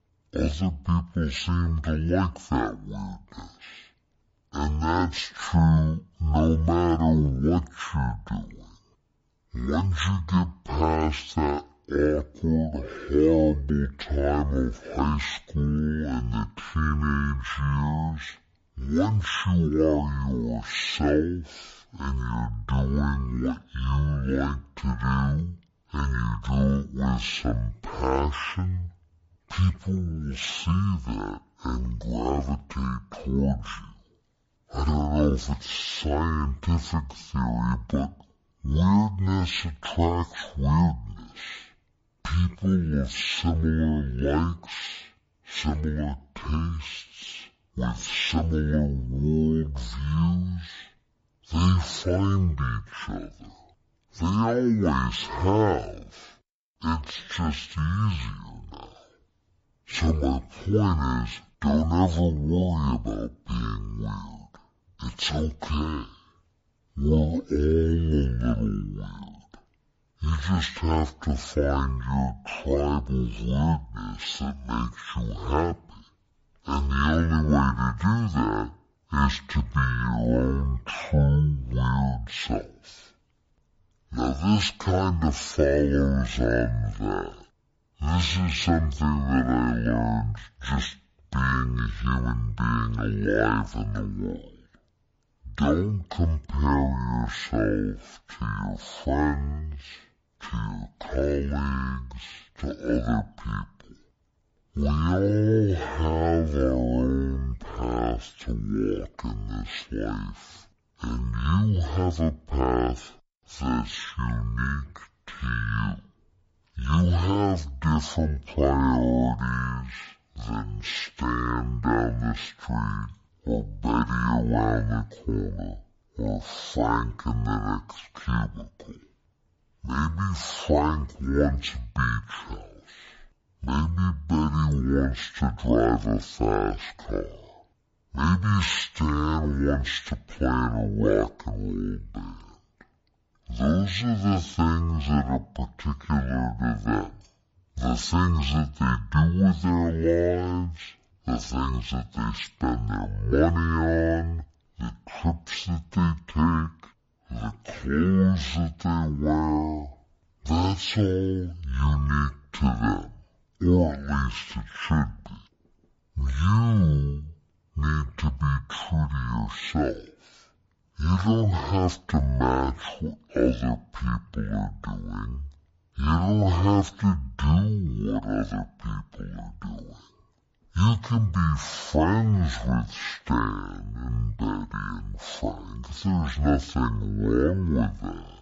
other people seem to like that weirdness. And that's true no matter what you're doing. Once you get past that awkward, horrible time of high school and the teenage years, once you are yourself and you're doing what you like to do and you do it with some passion, people will see that and gravitate towards you. I don't know if it's scientific theory, but weirdness attracts weirdness. People of similar likes, similar tastes, with similar worldviews. They find each other. They always have. It's just easier now. So, my point is don't ever worry about being weird. It's okay. We're all a little weird. You just have to find your tribe of weirdness that makes you happy. And the only way to do that is to be your own true weird self. Now, this kind of follows on that. This is something that I learned just being a human being alive in the world. Don't compare yourself to your friends, to your colleagues, to other people. We all have our own path to walk in this life, and you have a path that's unique to you. You have different priorities than Stan down the street, or Betty around the corner, or Frank in the next cubicle. Maybe Frank wants a beach house. Maybe Betty wants to drive a fast car. Maybe Stan wants to play in a rock and roll band. Those are the things that are particular to them the things that they do with their lives, the things that they spend their money on, the trips that they take, the clothes that they wear. That's all unique to them, or at least it should be. You need to be true to yourself. You don't have to match what other people are doing. You don't have to do what other people are doing. You can be friends with Stan and Betty and Frank. There's nothing wrong with